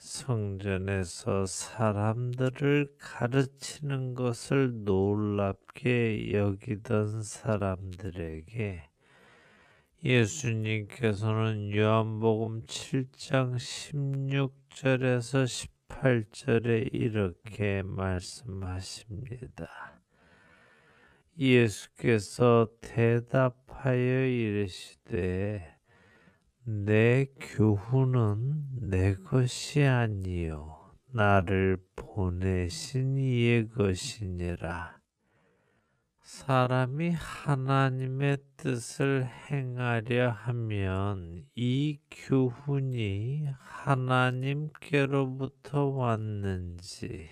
성전에서 사람들을 가르치는 것을 놀랍게 여기던 사람들에게 예수님께서는 요한복음 7장 16절에서 18절에 이렇게 말씀하십니다. 예수께서 대답하여 이르시되 내 교훈은 내 것이 아니요 나를 보내신 이의 것이니라 사람이 하나님의 뜻을 행하려 하면 이 교훈이 하나님께로부터 왔는지